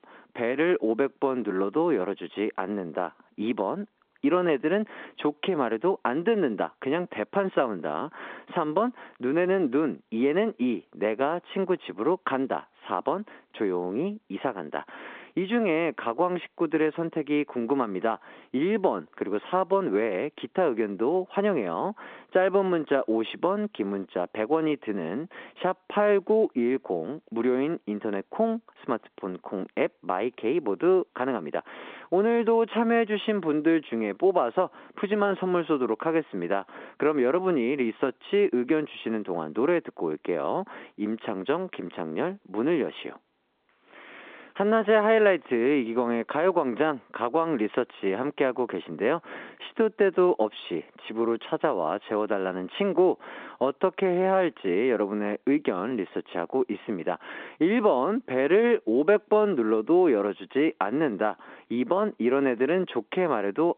배를 500번 눌러도 열어주지 않는다. 2번. 이런 애들은 좋게 말해도 안 듣는다. 그냥 대판 싸운다. 3번. 눈에는 눈. 이에는 이. 내가 친구 집으로 간다. 4번. 조용히 이사간다. 이 중에 가광식구들의 선택이 궁금합니다. 1번 그리고 4번 외에 기타 의견도 환영해요. 짧은 문자 50원, 긴 문자 100원이 드는 샵8910 무료인 인터넷 콩 스마트폰 콩앱 마이케이 모두 가능합니다. 오늘도 참여해주신 분들 중에 뽑아서 푸짐한 선물 쏘도록 하겠습니다. 그럼 여러분이 리서치 의견 주시는 동안 노래 듣고 올게요. 임창정, 김창렬, 문을 여시오. 한낮의 하이라이트 이기광의 가요광장 가광 리서치 함께 하고 계신데요. 시도 때도 없이 집으로 찾아와 재워달라는 친구 어떻게 해야 할지 여러분의 의견 리서치하고 있습니다. 1번 배를 500번 눌러도 열어주지 않는다. 2번 이런 애들은 좋게 말해도